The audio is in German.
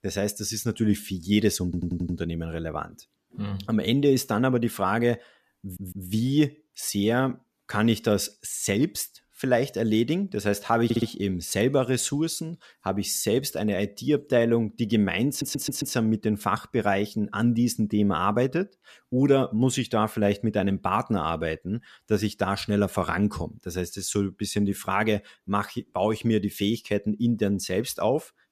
Das heißt, das ist natürlich für jedes Unternehmen relevant. Mhm. Am Ende ist dann aber die Frage, wie sehr kann ich das selbst vielleicht erledigen. Das heißt, habe ich eben selber Ressourcen? Habe ich selbst eine IT-Abteilung, die gemeinsam mit den Fachbereichen an diesem Thema arbeitet? Oder muss ich da vielleicht mit einem Partner arbeiten, dass ich da schneller vorankomme? Das heißt, es ist so ein bisschen die Frage: mache, Baue ich mir die Fähigkeiten intern selbst auf?